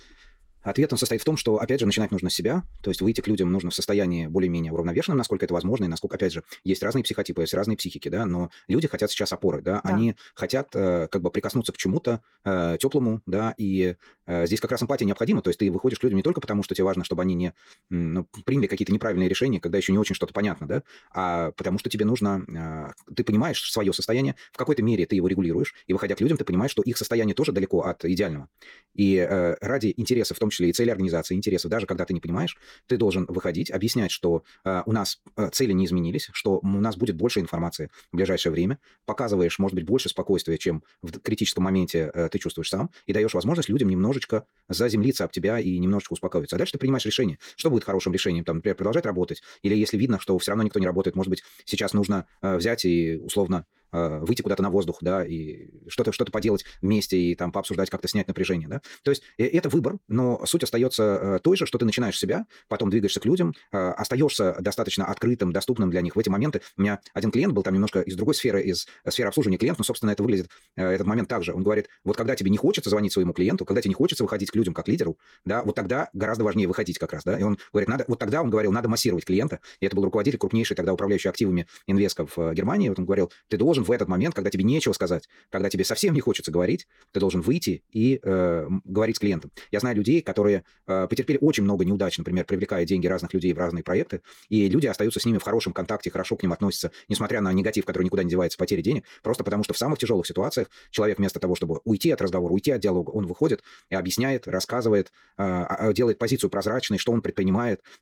Ответ он состоит в том, что опять же начинать нужно с себя, то есть выйти к людям нужно в состоянии более-менее уравновешенным, насколько это возможно и насколько опять же есть разные психотипы, есть разные психики, да. Но люди хотят сейчас опоры, да, да. они хотят э, как бы прикоснуться к чему-то э, теплому, да и Здесь как раз эмпатия необходима, то есть ты выходишь к людям не только потому, что тебе важно, чтобы они не ну, приняли какие-то неправильные решения, когда еще не очень что-то понятно, да, а потому что тебе нужно ты понимаешь свое состояние, в какой-то мере ты его регулируешь, и, выходя к людям, ты понимаешь, что их состояние тоже далеко от идеального. И э, ради интереса, в том числе и цели организации, интересов, даже когда ты не понимаешь, ты должен выходить, объяснять, что э, у нас э, цели не изменились, что у нас будет больше информации в ближайшее время, показываешь, может быть, больше спокойствия, чем в критическом моменте э, ты чувствуешь сам, и даешь возможность людям немножечко... Заземлиться об тебя и немножечко успокоиться. А дальше ты принимаешь решение, что будет хорошим решением: Там, например, продолжать работать, или если видно, что все равно никто не работает, может быть, сейчас нужно взять и условно выйти куда-то на воздух, да, и что-то, что-то поделать вместе, и там пообсуждать, как-то снять напряжение, да. То есть это выбор, но суть остается той же, что ты начинаешь себя, потом двигаешься к людям, остаешься достаточно открытым, доступным для них. В эти моменты у меня один клиент был там немножко из другой сферы, из сферы обслуживания клиент, но, собственно, это выглядит этот момент также. Он говорит, вот когда тебе не хочется звонить своему клиенту, когда тебе не хочется выходить к людям как лидеру, да, вот тогда гораздо важнее выходить как раз. Да? И он говорит, надо, вот тогда он говорил, надо массировать клиента. И это был руководитель крупнейший тогда управляющий активами инвеска в Германии. Вот он говорил, ты должен в этот момент, когда тебе нечего сказать, когда тебе совсем не хочется говорить, ты должен выйти и э, говорить с клиентом я знаю людей которые э, потерпели очень много неудач например привлекая деньги разных людей в разные проекты и люди остаются с ними в хорошем контакте хорошо к ним относятся несмотря на негатив который никуда не девается потери денег просто потому что в самых тяжелых ситуациях человек вместо того чтобы уйти от разговора уйти от диалога он выходит и объясняет, рассказывает, делает позицию прозрачной, что он предпринимает.